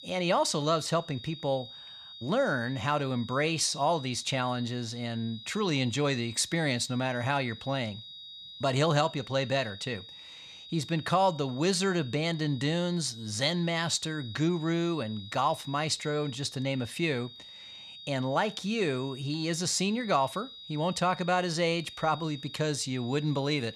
And he also loves helping people learn how to embrace all of these challenges and truly enjoy the experience no matter how you're playing. But he'll help you play better too. He's been called the wizard of Bandon Dunes, Zen Master, Guru, and Golf Maestro, just to name a few. And like you, he is a senior golfer. He won't talk about his age probably because you wouldn't believe